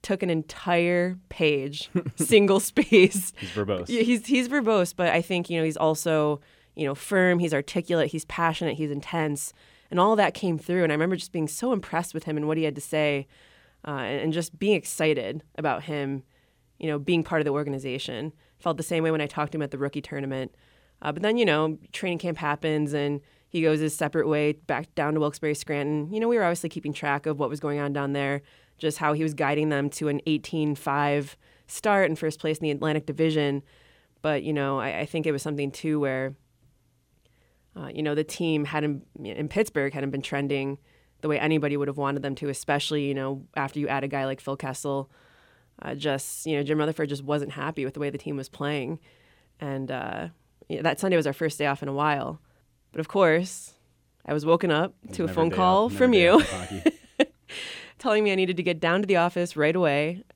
took an entire page, single space. He's verbose. he's he's verbose, but I think you know he's also you know firm. He's articulate. He's passionate. He's intense and all that came through and i remember just being so impressed with him and what he had to say uh, and just being excited about him you know, being part of the organization I felt the same way when i talked to him at the rookie tournament uh, but then you know training camp happens and he goes his separate way back down to wilkes-barre scranton you know we were obviously keeping track of what was going on down there just how he was guiding them to an 18-5 start and first place in the atlantic division but you know i, I think it was something too where uh, you know, the team hadn't, in Pittsburgh, hadn't been trending the way anybody would have wanted them to, especially, you know, after you add a guy like Phil Kessel. Uh, just, you know, Jim Rutherford just wasn't happy with the way the team was playing. And uh, yeah, that Sunday was our first day off in a while. But of course, I was woken up we to a phone call from you telling me I needed to get down to the office right away